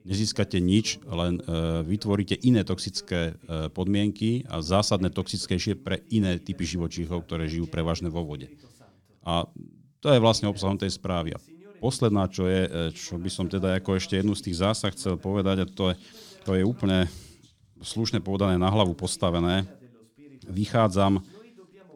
nezískate nič, len e, vytvoríte iné toxické e, podmienky a zásadne toxickejšie pre iné typy živočíchov, ktoré žijú prevažne vo vode. A to je vlastne obsahom tej správy. A posledná, čo, je, čo by som teda ako ešte jednu z tých zásah chcel povedať, a to je, to je úplne slušne povedané na hlavu postavené, vychádzam,